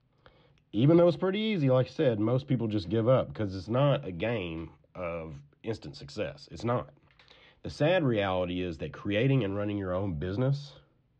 even though it's pretty easy, like I said, most people just give up because it's not a game of instant success. It's not. The sad reality is that creating and running your own business,